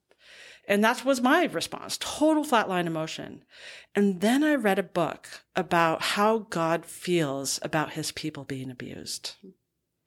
And that was my response, total flatline emotion. And then I read a book about how God feels about his people being abused